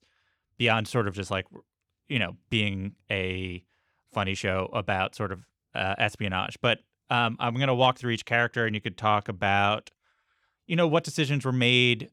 beyond sort of just like, you know, being a funny show about sort of uh, espionage. But um, I'm going to walk through each character and you could talk about, you know, what decisions were made